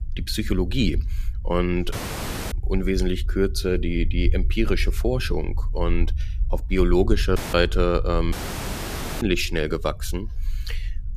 die Psychologie und ähm, unwesentlich kürzer die, die empirische Forschung. Und auf biologischer Seite ähm, ähnlich schnell gewachsen.